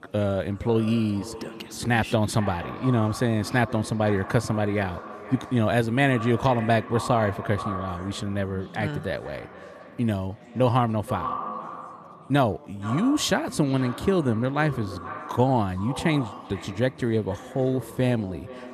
employees Duncan snapped push. on somebody. You know what I'm saying? Snapped on somebody or cut somebody out. You you know, as a manager, you'll call them back, we're sorry for cussing you out. We should have never uh-huh. acted that way. You know, no harm, no foul. No, you shot someone and killed them. Their life is gone. You changed the trajectory of a whole family.